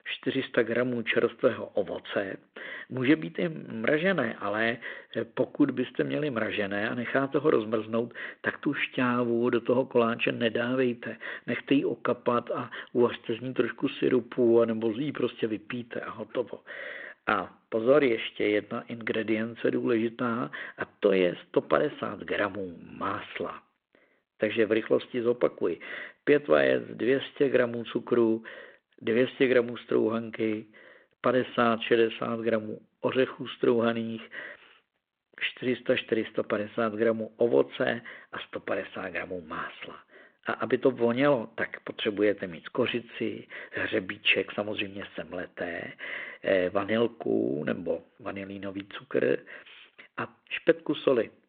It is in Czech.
400 gramů čerstvého ovoce. Může být i mražené, ale pokud byste měli mražené a necháte ho rozmrznout, tak tu šťávu do toho koláče nedávejte. Nechte ji okapat a uvařte z ní trošku syrupu, nebo ji prostě vypíte a hotovo. A pozor, ještě jedna ingredience důležitá a to je 150 gramů másla. Takže v rychlosti zopakuji. 5 vajec, 200 gramů cukru, 200 gramů strouhanky, 50-60 gramů ořechů strouhaných, 400-450 gramů ovoce a 150 gramů másla. A aby to vonělo, tak potřebujete mít kořici, hřebíček, samozřejmě semleté, vanilku nebo vanilínový cukr a špetku soli,